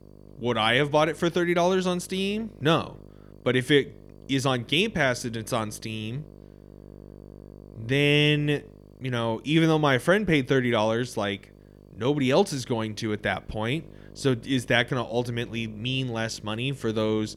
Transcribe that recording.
Would I have bought it for $30 on Steam? No. But if it is on Game Pass and it's on Steam, then, you know, even though my friend paid $30, like nobody else is going to at that point. So is that going to ultimately mean less money for those